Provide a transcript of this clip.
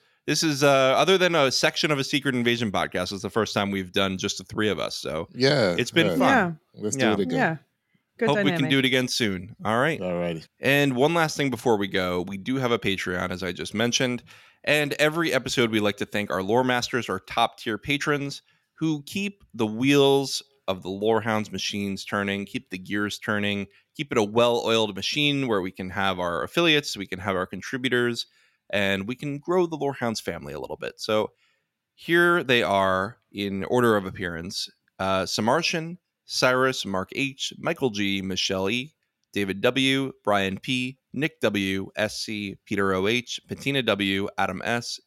this is uh, other than a section of a secret invasion podcast, it's the first time we've done just the three of us. So yeah, it's been right. fun. Yeah. Let's yeah. do it again. Yeah. Good Hope we can you, do it again soon. All right. Alrighty. And one last thing before we go, we do have a Patreon, as I just mentioned. And every episode, we like to thank our lore masters, our top-tier patrons who keep the wheels of the Lorehounds machines turning, keep the gears turning, keep it a well-oiled machine where we can have our affiliates, we can have our contributors, and we can grow the Lorehounds family a little bit. So here they are in order of appearance. Uh, Samartian, Cyrus, Mark H., Michael G., Michelle E., David W., Brian P., Nick W., SC, Peter O.H., Patina W., Adam S.,